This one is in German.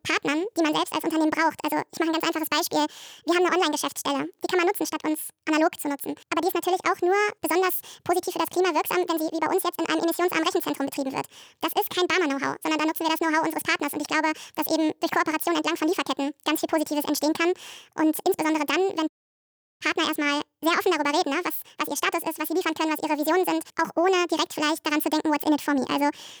Partnern, die man selbst als Unternehmen braucht. Also, ich mache ein ganz einfaches Beispiel. Wir haben eine Online-Geschäftsstelle. Die kann man nutzen, statt uns analog zu nutzen. Aber die ist natürlich auch nur besonders positiv für das Klima wirksam, wenn sie wie bei uns jetzt in einem emissionsarmen Rechenzentrum betrieben wird. Das ist kein Barmer-Know-how, sondern da nutzen wir das Know-how unseres Partners. Und ich glaube, dass eben durch Kooperation entlang von Lieferketten ganz viel Positives entstehen kann. Und insbesondere dann, wenn Partner erstmal sehr offen darüber reden, ne, was, was ihr Status ist, was sie liefern können, was ihre Visionen sind, auch ohne direkt vielleicht daran zu denken, what's in it for me. Also,